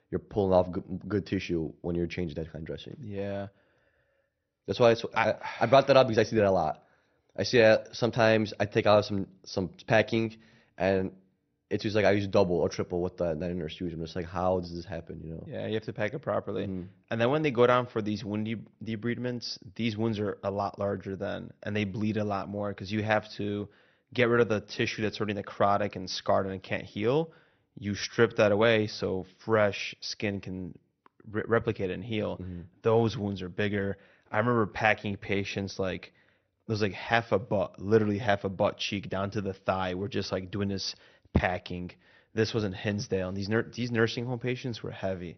You're pulling off good, good tissue when you're changing that kind of dressing. Yeah, that's why it's, I, I, I brought that up because I see that a lot. I see that sometimes I take out some some packing, and it's just like I use double or triple what that nurse used. I'm just like, how does this happen? You know? Yeah, you have to pack it properly, mm-hmm. and then when they go down for these wound de- debridements, these wounds are a lot larger than, and they bleed a lot more because you have to. Get rid of the tissue that's already necrotic and scarred and can't heal. You strip that away so fresh skin can re- replicate it and heal. Mm-hmm. Those wounds are bigger. I remember packing patients like there's was like half a butt, literally half a butt cheek down to the thigh. We're just like doing this packing. This was in Hinsdale, and these ner- these nursing home patients were heavy.